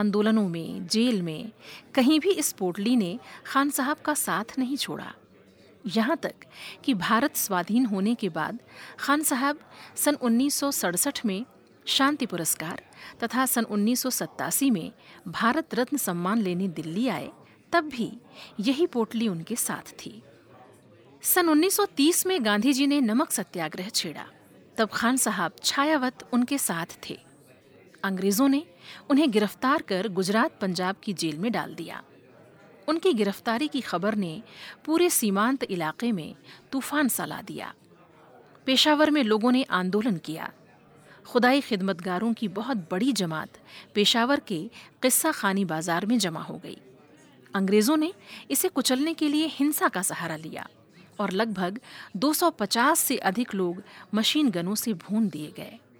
में जेल में कहीं भी इस पोटली ने खान साहब का साथ नहीं छोड़ा यहाँ तक कि भारत स्वाधीन होने के बाद खान साहब सन उन्नीस में शांति पुरस्कार तथा सन उन्नीस में भारत रत्न सम्मान लेने दिल्ली आए तब भी यही पोटली उनके साथ थी सन 1930 में गांधी जी ने नमक सत्याग्रह छेड़ा तब खान साहब छायावत उनके साथ थे अंग्रेजों ने उन्हें गिरफ्तार कर गुजरात पंजाब की जेल में डाल दिया उनकी गिरफ्तारी की खबर ने पूरे सीमांत इलाके में तूफान सला दिया पेशावर में लोगों ने आंदोलन किया खुदाई खिदमतगारों की बहुत बड़ी जमात पेशावर के किस्सा खानी बाजार में जमा हो गई अंग्रेजों ने इसे कुचलने के लिए हिंसा का सहारा लिया और लगभग 250 से अधिक लोग मशीन गनों से भून दिए गए